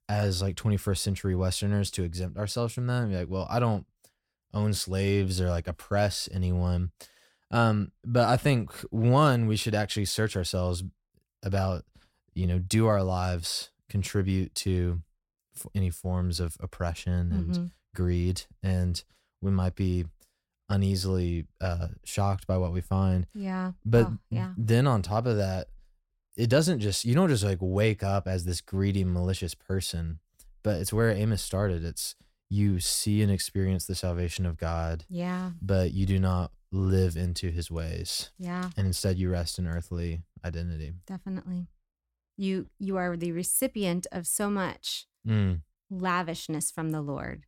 as like twenty first century Westerners to exempt ourselves from that. And be like, well, I don't own slaves or like oppress anyone. Um, but I think one we should actually search ourselves about you know do our lives. Contribute to f- any forms of oppression and mm-hmm. greed. And we might be uneasily uh, shocked by what we find. Yeah. But oh, yeah. Th- then on top of that, it doesn't just, you don't just like wake up as this greedy, malicious person, but it's where Amos started. It's you see and experience the salvation of God. Yeah. But you do not live into his ways. Yeah. And instead you rest in earthly identity. Definitely you you are the recipient of so much mm. lavishness from the lord